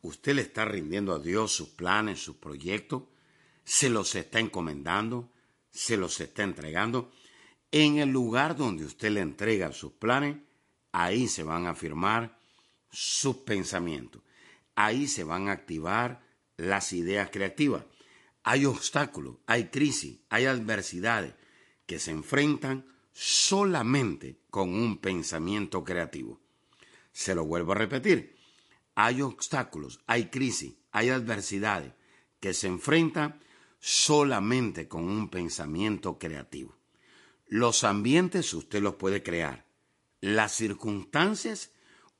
¿usted le está rindiendo a Dios sus planes, sus proyectos? ¿Se los está encomendando? se los está entregando en el lugar donde usted le entrega sus planes ahí se van a firmar sus pensamientos ahí se van a activar las ideas creativas hay obstáculos hay crisis hay adversidades que se enfrentan solamente con un pensamiento creativo se lo vuelvo a repetir hay obstáculos hay crisis hay adversidades que se enfrentan solamente con un pensamiento creativo. Los ambientes usted los puede crear. Las circunstancias